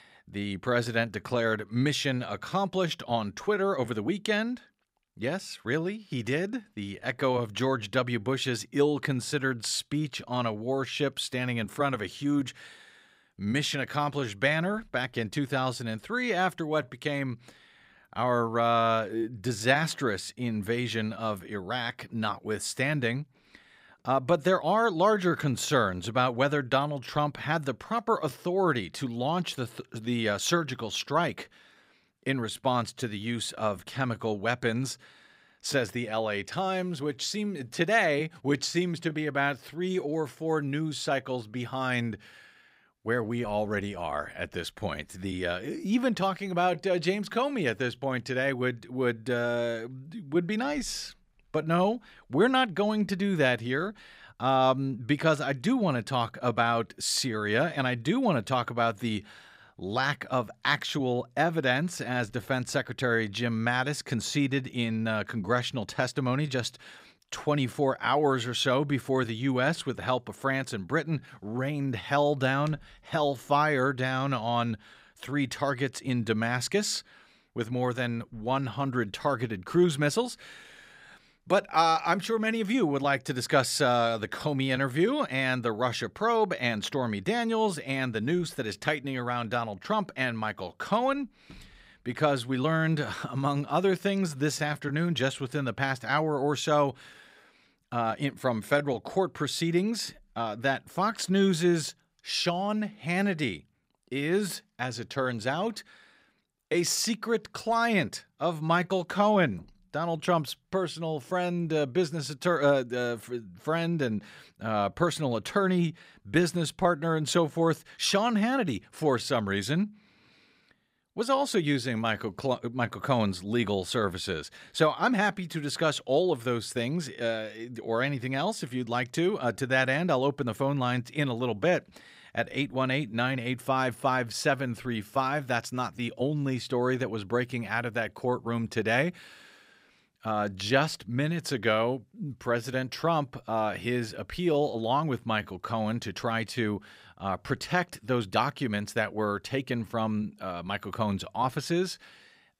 The president declared mission accomplished on Twitter over the weekend. Yes, really, he did. The echo of George W. Bush's ill considered speech on a warship standing in front of a huge Mission accomplished banner back in 2003, after what became our uh, disastrous invasion of Iraq, notwithstanding. Uh, but there are larger concerns about whether Donald Trump had the proper authority to launch the th- the uh, surgical strike in response to the use of chemical weapons, says the L.A. Times, which seems today, which seems to be about three or four news cycles behind. Where we already are at this point, the uh, even talking about uh, James Comey at this point today would would uh, would be nice, but no, we're not going to do that here, um, because I do want to talk about Syria and I do want to talk about the lack of actual evidence, as Defense Secretary Jim Mattis conceded in uh, congressional testimony just. 24 hours or so before the U.S., with the help of France and Britain, rained hell down, hellfire down on three targets in Damascus with more than 100 targeted cruise missiles. But uh, I'm sure many of you would like to discuss uh, the Comey interview and the Russia probe and Stormy Daniels and the noose that is tightening around Donald Trump and Michael Cohen because we learned among other things this afternoon just within the past hour or so uh, in, from federal court proceedings uh, that fox news's sean hannity is as it turns out a secret client of michael cohen donald trump's personal friend uh, business attorney uh, uh, f- friend and uh, personal attorney business partner and so forth sean hannity for some reason was also using Michael Michael Cohen's legal services. So I'm happy to discuss all of those things uh, or anything else if you'd like to. Uh, to that end, I'll open the phone lines in a little bit at 818-985-5735. That's not the only story that was breaking out of that courtroom today. Uh, just minutes ago, President Trump, uh, his appeal along with Michael Cohen to try to uh, protect those documents that were taken from uh, Michael Cohen's offices